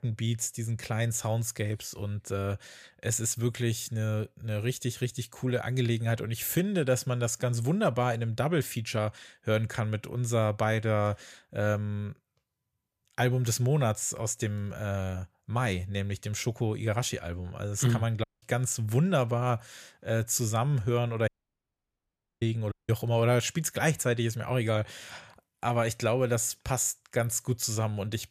Beats, diesen kleinen Soundscapes und äh, es ist wirklich eine eine richtig richtig coole Angelegenheit und ich finde, dass man das ganz wunderbar in einem Double Feature hören kann mit unser beider ähm, Album des Monats aus dem äh, Mai, nämlich dem Shoko Igarashi-Album. Also, das kann man, glaube ich, ganz wunderbar äh, zusammenhören oder auflegen oder wie auch immer. Oder spielt es gleichzeitig, ist mir auch egal. Aber ich glaube, das passt ganz gut zusammen. Und ich